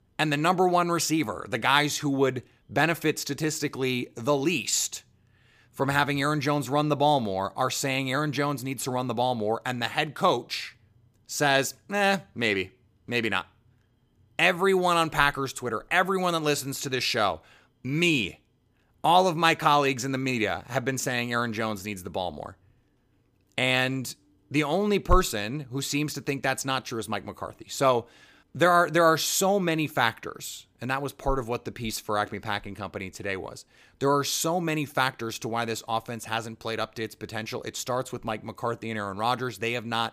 and the number one receiver, the guys who would benefit statistically the least from having Aaron Jones run the ball more, are saying Aaron Jones needs to run the ball more, and the head coach says eh maybe maybe not. Everyone on Packers' Twitter, everyone that listens to this show, me, all of my colleagues in the media have been saying Aaron Jones needs the ball more. And the only person who seems to think that's not true is Mike McCarthy. So there are, there are so many factors. And that was part of what the piece for Acme Packing Company today was. There are so many factors to why this offense hasn't played up to its potential. It starts with Mike McCarthy and Aaron Rodgers, they have